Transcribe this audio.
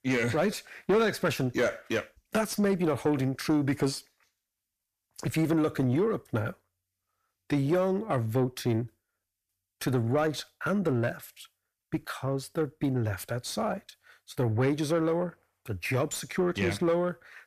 Yeah. Right. You know that expression. Yeah, yeah. That's maybe not holding true because. If you even look in Europe now, the young are voting to the right and the left because they're being left outside. So their wages are lower, their job security yeah. is lower,